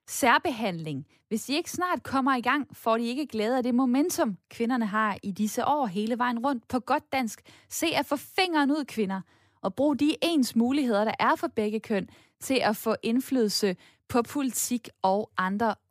særbehandling. Hvis de ikke snart kommer i gang, får de ikke glæde af det momentum, kvinderne har i disse år hele vejen rundt på godt dansk. Se at få fingeren ud, kvinder, og brug de ens muligheder, der er for begge køn, til at få indflydelse på politik og andre